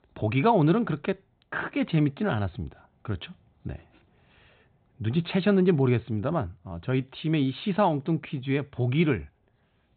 보기가 오늘은 그렇게 크게 재밌지는 않았습니다. 그렇죠? 네. 눈치 채셨는지 모르겠습니다만 저희 팀의 이 시사 엉뚱 퀴즈의 보기를